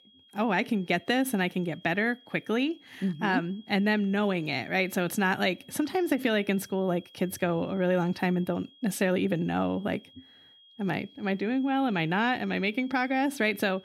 oh I can get this and I can get better quickly mm-hmm. um, and them knowing it right so it's not like sometimes I feel like in school like kids go a really long time and don't necessarily even know like am I am I doing well am I not am I making progress right so